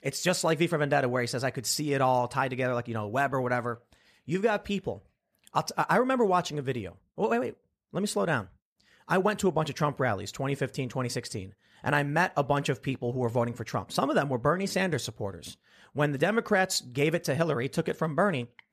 It's just like V for Vendetta, where he says, I could see it all tied together, like, you know, Web or whatever. You've got people. I'll t- I remember watching a video. Oh, wait, wait. Let me slow down. I went to a bunch of Trump rallies, 2015, 2016, and I met a bunch of people who were voting for Trump. Some of them were Bernie Sanders supporters. When the Democrats gave it to Hillary, took it from Bernie,